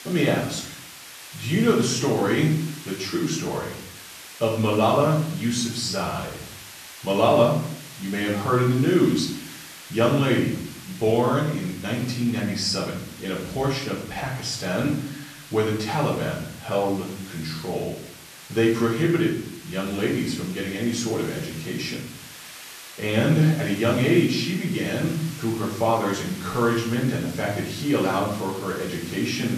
let me ask Do you know the story, the true story, of Malala Yousafzai? Malala, you may have heard in the news. Young lady. Born in 1997 in a portion of Pakistan where the Taliban held control. They prohibited young ladies from getting any sort of education. And at a young age, she began, through her father's encouragement and the fact that he allowed for her education,